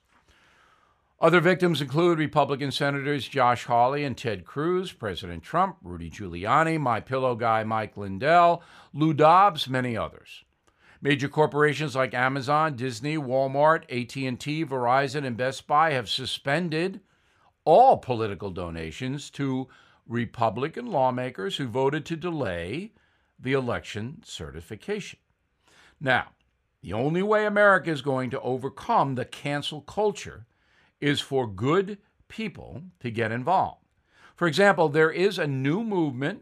other victims include republican senators josh hawley and ted cruz, president trump, rudy giuliani, my pillow guy mike lindell, lou dobbs, many others. major corporations like amazon, disney, walmart, at&t, verizon, and best buy have suspended. All political donations to Republican lawmakers who voted to delay the election certification. Now, the only way America is going to overcome the cancel culture is for good people to get involved. For example, there is a new movement